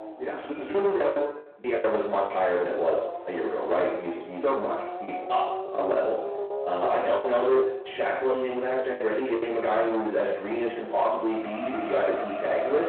z- zoomed out, the era was much higher than it was a year ago, right? He's he's no he's, he's up a level. Uh, I don't know that shackling him with Action Andretti, giving him a guy who is as green as can possibly be to be the guy that he tags